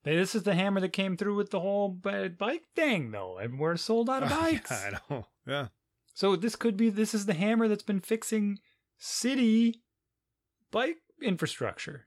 they, this is the hammer that came through with the whole bike thing though and we're sold out of oh, bikes yeah, I know. yeah so this could be this is the hammer that's been fixing city Bike infrastructure,